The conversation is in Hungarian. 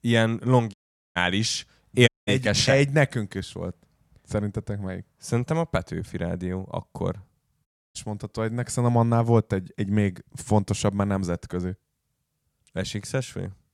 ilyen longitudinális értékes. Egy, egy nekünk is volt. Szerintetek melyik? Szerintem a Petőfi Rádió akkor. is mondható, hogy nekem annál volt egy, egy még fontosabb, már nemzetközi. sx